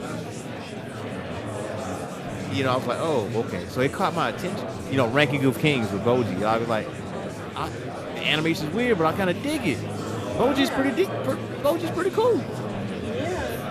you know i was like oh okay so it caught my attention you know ranking of kings with boji i was like i the animation's weird but i kind of dig it boji's yeah. pretty deep di- per- boji's pretty cool yeah, for